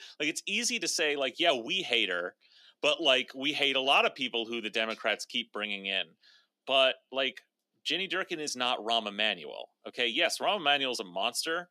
Like it's easy to say, like, yeah, we hate her. But like we hate a lot of people who the Democrats keep bringing in. But like, Jenny Durkin is not Rahm Emanuel. Okay, yes, Rahm Emanuel is a monster.